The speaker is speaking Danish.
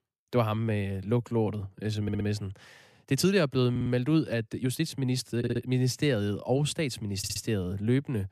Det var ham med lukklortet sms'en. Det er tidligere blevet meldt ud, at justitsministeriet og statsministeriet løbende